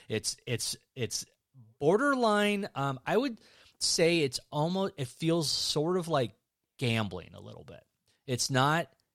it's it's it's borderline. Um, I would. Say it's almost, it feels sort of like gambling a little bit. It's not